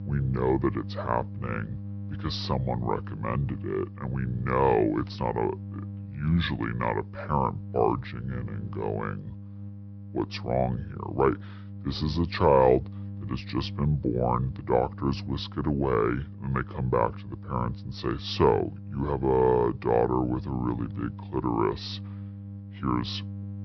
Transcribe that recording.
We know that it's happening because someone recommended it, and we know it's not a usually not a parent barging in and going, "What's wrong here?" Right? This is a child that has just been born. The doctors whisk it away, and they come back to the parents and say, "So you have a daughter with a really big clitoris. Here's